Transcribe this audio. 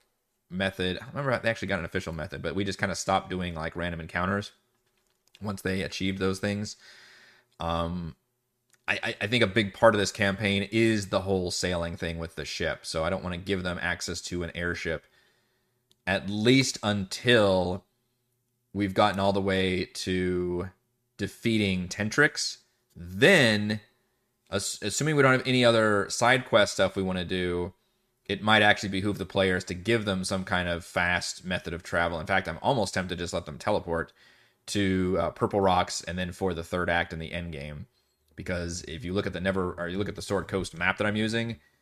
method. I remember they actually got an official method, but we just kind of stopped doing like random encounters once they achieved those things. Um, I, I think a big part of this campaign is the whole sailing thing with the ship. So I don't want to give them access to an airship at least until we've gotten all the way to defeating Tentrix. Then assuming we don't have any other side quest stuff we want to do it might actually behoove the players to give them some kind of fast method of travel in fact i'm almost tempted to just let them teleport to uh, purple rocks and then for the third act in the end game because if you look at the never or you look at the sword coast map that i'm using